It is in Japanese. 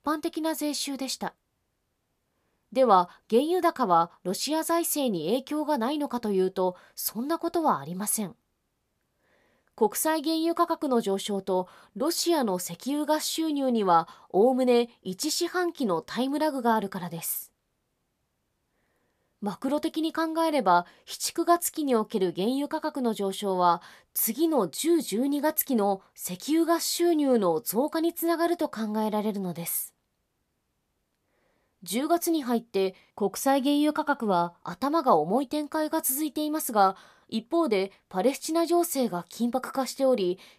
般的な税収でしたでは原油高はロシア財政に影響がないのかというとそんなことはありません国際原油価格の上昇とロシアの石油ガス収入にはおおむね1四半期のタイムラグがあるからですマクロ的に考えれば、7、月期における原油価格の上昇は、次の10、12月期の石油ガス収入の増加につながると考えられるのです。10月に入って、国際原油価格は頭が重い展開が続いていますが、一方で、パレスチナ情勢が緊迫化しており